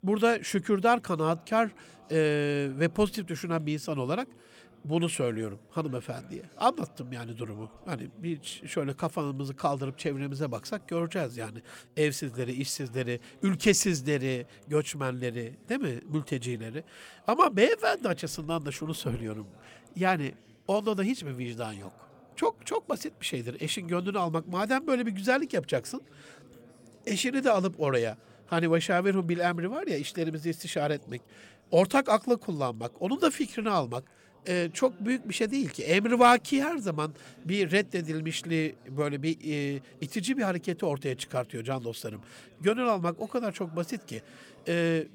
...burada şükürdar, kanaatkar... E, ...ve pozitif düşünen bir insan olarak bunu söylüyorum hanımefendiye. Anlattım yani durumu. Hani bir şöyle kafamızı kaldırıp çevremize baksak göreceğiz yani. Evsizleri, işsizleri, ülkesizleri, göçmenleri değil mi? Mültecileri. Ama beyefendi açısından da şunu söylüyorum. Yani onda da hiçbir vicdan yok. Çok çok basit bir şeydir. Eşin gönlünü almak. Madem böyle bir güzellik yapacaksın. Eşini de alıp oraya, hani Vaşağıverin bil bir emri var ya işlerimizi istişare etmek, ortak akla kullanmak, onun da fikrini almak e, çok büyük bir şey değil ki. Emri vaki her zaman bir reddedilmişliği, böyle bir e, itici bir hareketi ortaya çıkartıyor can dostlarım. Gönül almak o kadar çok basit ki. E,